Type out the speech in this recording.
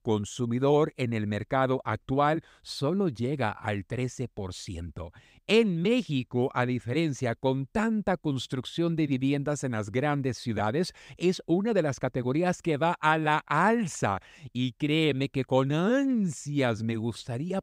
consumidor en el mercado actual solo llega al 13%. En México, a diferencia con tanta construcción de viviendas en las grandes ciudades, es una de las categorías que va a la alza. Y créeme que con ansias me gustaría